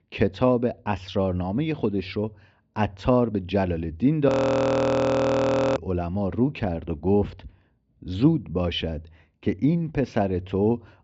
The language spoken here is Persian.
کتاب اسرارنامه خودش رو اتار به جلال الدین داد العلماء رو کرد و گفت زود باشد که این پسر تو